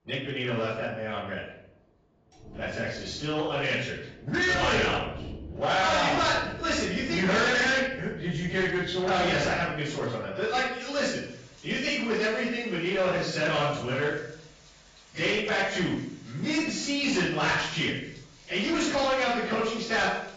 Nick Benito left that man on red. That text is still unanswered, really? to my knowledge. Wow! Oh, you thought? Listen, you think you with heard everything? That? Did you get a good source? Oh, on yes, that? I have a good source on that. But like, listen, you think with everything Benito has said on Twitter, dating back to mid-season last year, and he was calling out the coaching staff